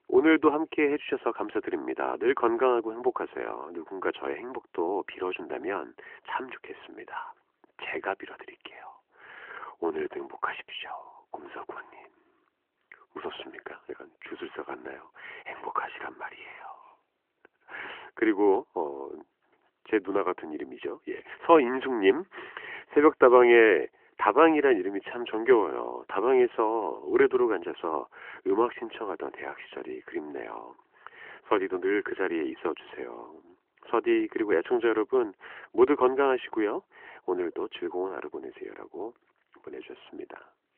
오늘도 함께 해주셔서 감사드립니다. 늘 건강하고 행복하세요. 누군가 저의 행복도 빌어준다면 참 좋겠습니다. 제가 빌어드릴게요. 오늘도 행복하십시오, 공사구호님. 무섭습니까? 약간 주술사 같나요? 행복하시란 말이에요. 그리고, 어, 제 누나 같은 이름이죠. 예, 서인숙님. 새벽다방에 다방이란 이름이 참 정겨워요. 다방에서 오래도록 앉아서 음악 신청하던 대학 시절이 그립네요. 서디도늘그 자리에 있어 주세요. 서디 그리고 애청자 여러분 모두 건강하시고요. 오늘도 즐거운 하루 보내세요라고 보내 주셨습니다.